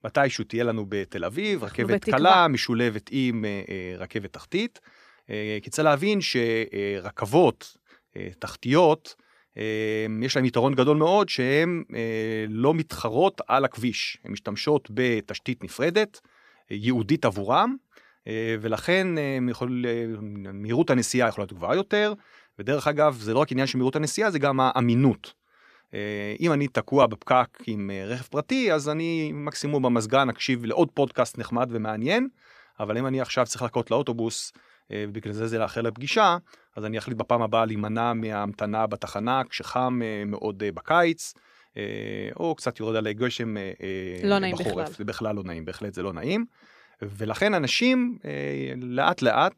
מתישהו תהיה לנו בתל אביב, רכבת קלה, משולבת עם רכבת תחתית. כי צריך להבין שרכבות תחתיות, יש להן יתרון גדול מאוד שהן לא מתחרות על הכביש, הן משתמשות בתשתית נפרדת. ייעודית עבורם, ולכן יכול, מהירות הנסיעה יכולה להיות גבוהה יותר, ודרך אגב זה לא רק עניין של מהירות הנסיעה, זה גם האמינות. אם אני תקוע בפקק עם רכב פרטי, אז אני מקסימום במזגרן אקשיב לעוד פודקאסט נחמד ומעניין, אבל אם אני עכשיו צריך לחכות לאוטובוס, ובגלל זה זה לאחר לפגישה, אז אני אחליט בפעם הבאה להימנע מההמתנה בתחנה, כשחם מאוד בקיץ. או קצת יורד עלי גשם בחורף. לא נעים בחור, בכלל. זה בכלל לא נעים, בהחלט זה לא נעים. ולכן אנשים לאט